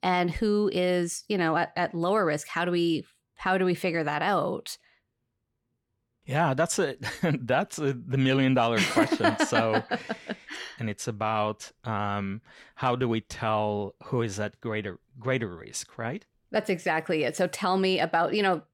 and who is, you know, at, at lower risk? How do we how do we figure that out? Yeah, that's a, that's a, the million dollar question. So and it's about um, how do we tell who is at greater greater risk, right? That's exactly it. So tell me about you know,